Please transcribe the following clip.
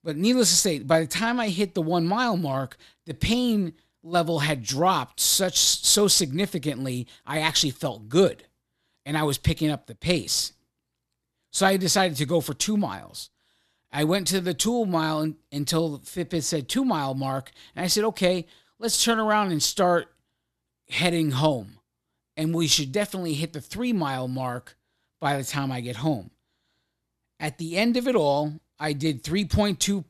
But needless to say, by the time I hit the one mile mark, the pain level had dropped such so significantly, I actually felt good, and I was picking up the pace. So I decided to go for two miles. I went to the two mile in, until Fitbit said two mile mark, and I said, "Okay, let's turn around and start heading home," and we should definitely hit the three mile mark by the time I get home. At the end of it all. I did